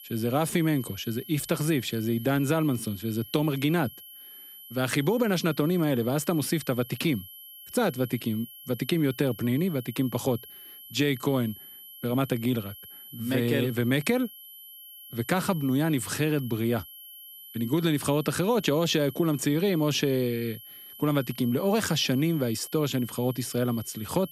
שזה רפי מנקו, שזה איפתח זיו, שזה עידן זלמנסון, שזה תומר גינת. והחיבור בין השנתונים האלה, ואז אתה מוסיף את הוותיקים, קצת ותיקים, ותיקים יותר פניני, ותיקים פחות, ג'יי כהן, ברמת הגיל רק. מקל. ו- ומקל, וככה בנויה נבחרת בריאה. בניגוד לנבחרות אחרות, שאו שכולם צעירים, או ש... כולם ותיקים, לאורך השנים וההיסטוריה של נבחרות ישראל המצליחות,